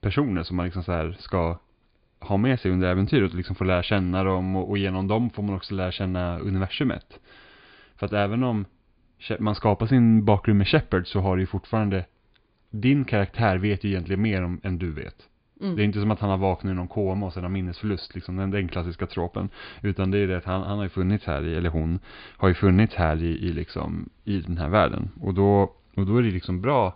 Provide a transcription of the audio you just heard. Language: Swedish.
personer som man liksom så här ska ha med sig under äventyret och liksom få lära känna dem och genom dem får man också lära känna universumet. För att även om man skapar sin bakgrund med Shepard så har det ju fortfarande din karaktär vet ju egentligen mer om än du vet. Mm. Det är inte som att han har vaknat i någon koma och sedan har minnesförlust, liksom, den klassiska tropen, utan det är det att han, han har ju funnits här i, eller hon har ju funnits här i i liksom i den här världen. Och då, och då är det liksom bra